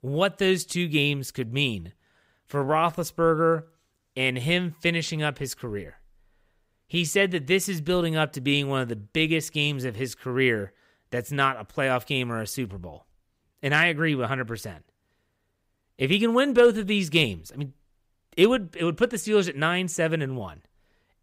what those two games could mean for Roethlisberger and him finishing up his career. He said that this is building up to being one of the biggest games of his career. That's not a playoff game or a Super Bowl. And I agree with 100%. If he can win both of these games, I mean, it would, it would put the Steelers at nine, seven, and one.